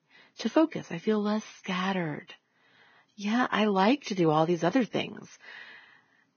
To focus, I feel less scattered. Yeah, I like to do all these other things,